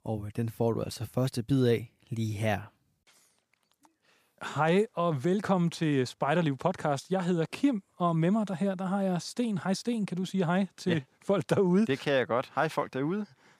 og den får du altså første bid af lige her. Hej og velkommen til Spiderliv podcast. Jeg hedder Kim, og med mig der her, der har jeg Sten. Hej Sten, kan du sige hej til ja, folk derude? Det kan jeg godt. Hej folk derude.